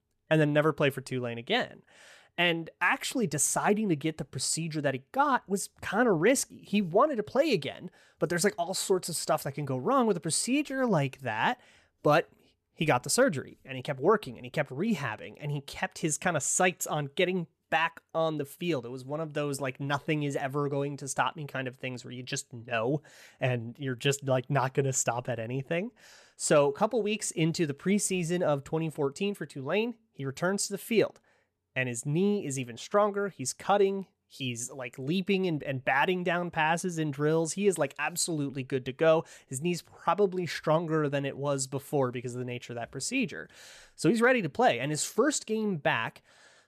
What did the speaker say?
and then never play for Tulane again. And actually, deciding to get the procedure that he got was kind of risky. He wanted to play again, but there's like all sorts of stuff that can go wrong with a procedure like that. But he got the surgery and he kept working and he kept rehabbing and he kept his kind of sights on getting. Back on the field. It was one of those like nothing is ever going to stop me kind of things where you just know and you're just like not gonna stop at anything. So a couple weeks into the preseason of 2014 for Tulane, he returns to the field. And his knee is even stronger. He's cutting, he's like leaping and, and batting down passes and drills. He is like absolutely good to go. His knee's probably stronger than it was before because of the nature of that procedure. So he's ready to play. And his first game back.